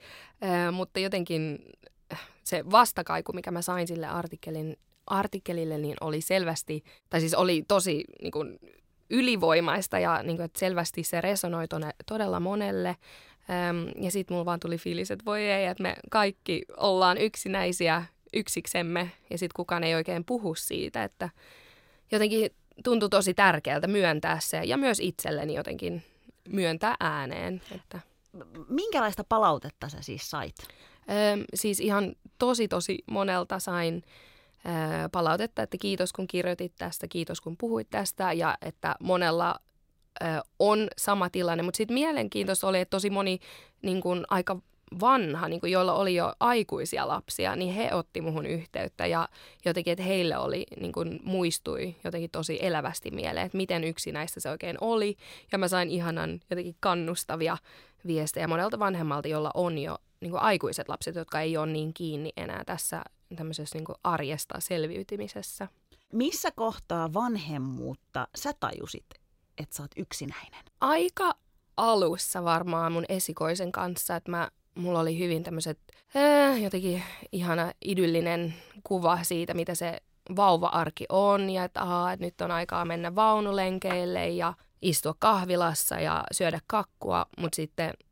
mutta jotenkin se vastakaiku, mikä mä sain sille artikkelin, artikkelille, niin oli selvästi, tai siis oli tosi niin kuin, ylivoimaista ja niin kuin, että selvästi se resonoi tonne, todella monelle. Ja sitten mulla vaan tuli fiilis, että voi ei, että me kaikki ollaan yksinäisiä yksiksemme ja sitten kukaan ei oikein puhu siitä. Että jotenkin tuntui tosi tärkeältä myöntää se ja myös itselleni jotenkin myöntää ääneen. Että Minkälaista palautetta sä siis sait? siis ihan tosi, tosi monelta sain palautetta, että kiitos kun kirjoitit tästä, kiitos kun puhuit tästä ja että monella on sama tilanne, mutta sitten mielenkiintoista oli, että tosi moni niin kun aika vanha, niin jolla oli jo aikuisia lapsia, niin he otti muhun yhteyttä ja jotenkin että heille oli, niin kun, muistui jotenkin tosi elävästi mieleen, että miten yksi näistä se oikein oli. Ja mä sain ihanan jotenkin kannustavia viestejä monelta vanhemmalta, jolla on jo niin kun aikuiset lapset, jotka ei ole niin kiinni enää tässä tämmöisessä niin kun arjesta selviytymisessä. Missä kohtaa vanhemmuutta sä tajusit? että sä oot yksinäinen? Aika alussa varmaan mun esikoisen kanssa, että mä, mulla oli hyvin tämmöset äh, jotenkin ihana idyllinen kuva siitä, mitä se arki on, ja että, aha, että nyt on aikaa mennä vaunulenkeille ja istua kahvilassa ja syödä kakkua, mutta sitten